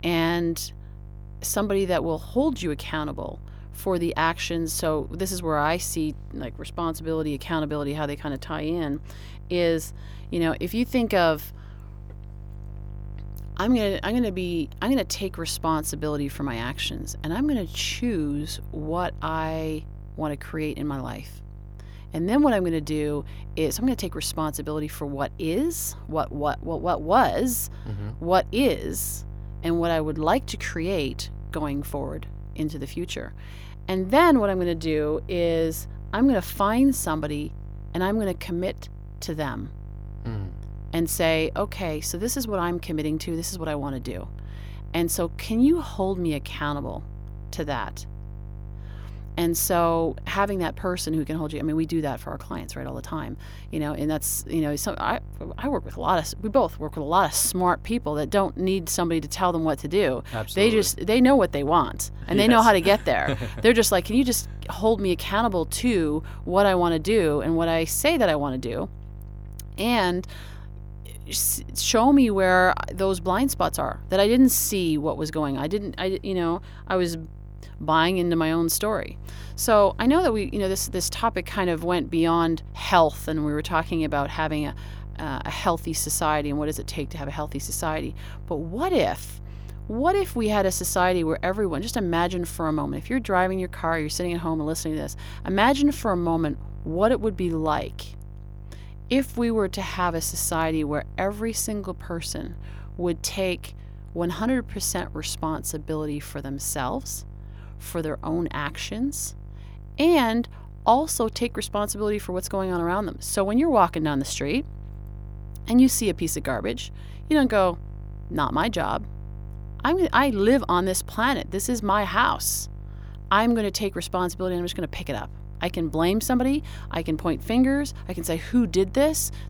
and somebody that will hold you accountable for the actions so this is where i see like responsibility accountability how they kind of tie in is you know if you think of i'm gonna i'm gonna be i'm gonna take responsibility for my actions and i'm gonna choose what i want to create in my life. And then what I'm going to do is I'm going to take responsibility for what is, what what what what was, mm-hmm. what is, and what I would like to create going forward into the future. And then what I'm going to do is I'm going to find somebody and I'm going to commit to them mm. and say, okay, so this is what I'm committing to, this is what I want to do. And so can you hold me accountable to that? And so having that person who can hold you—I mean, we do that for our clients, right, all the time. You know, and that's—you know—I I work with a lot of—we both work with a lot of smart people that don't need somebody to tell them what to do. Absolutely. they just—they know what they want and yes. they know how to get there. They're just like, can you just hold me accountable to what I want to do and what I say that I want to do, and show me where those blind spots are that I didn't see what was going. I didn't—I, you know, I was. Buying into my own story. So I know that we, you know, this, this topic kind of went beyond health and we were talking about having a, uh, a healthy society and what does it take to have a healthy society. But what if, what if we had a society where everyone, just imagine for a moment, if you're driving your car, you're sitting at home and listening to this, imagine for a moment what it would be like if we were to have a society where every single person would take 100% responsibility for themselves. For their own actions and also take responsibility for what's going on around them. So, when you're walking down the street and you see a piece of garbage, you don't go, Not my job. I'm, I live on this planet. This is my house. I'm going to take responsibility and I'm just going to pick it up. I can blame somebody. I can point fingers. I can say, Who did this?